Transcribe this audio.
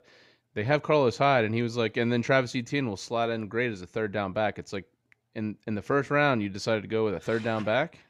they have Carlos Hyde, and he was like, and then Travis Etienne will slot in great as a third down back. It's like, in, in the first round, you decided to go with a third down back.